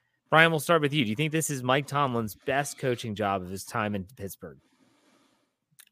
Brian we will start with you. Do you think this is Mike Tomlin's best coaching job of his time in Pittsburgh?